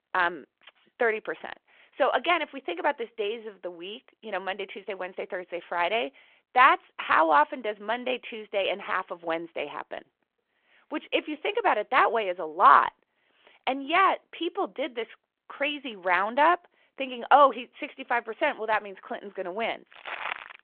um, 30%. So, again, if we think about this days of the week, you know, Monday, Tuesday, Wednesday, Thursday, Friday, that's how often does Monday, Tuesday, and half of Wednesday happen? Which, if you think about it that way, is a lot. And yet, people did this crazy roundup thinking, oh, he, 65%, well, that means Clinton's going to win.